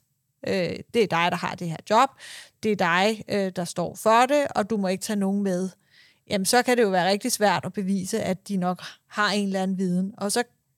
det er dig, der har det her job, det er dig, der står for det, og du må ikke tage nogen med, jamen så kan det jo være rigtig svært at bevise, at de nok har en eller anden viden. Og så